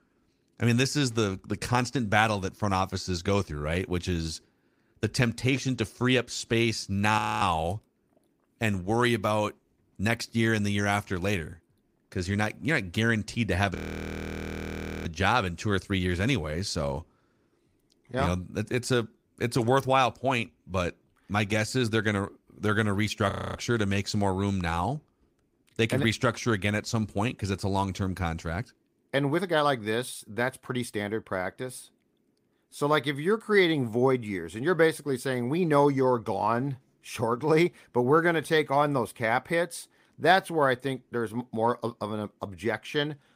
I mean, this is the, the constant battle that front offices go through, right? Which is the temptation to free up space now and worry about next year and the year after later. Cause you're not, you're not guaranteed to have a job in two or three years anyway. So yeah. you know, it, it's a, it's a worthwhile point, but my guess is they're going to, they're going to restructure to make some more room now they can it, restructure again at some point, cause it's a long-term contract. And with a guy like this, that's pretty standard practice. So, like if you're creating void years and you're basically saying, we know you're gone shortly, but we're going to take on those cap hits, that's where I think there's more of an objection.